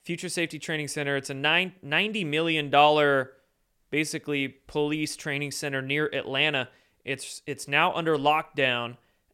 Future Safety Training Center. It's a nine, 90 million dollar basically police training center near Atlanta. It's it's now under lockdown.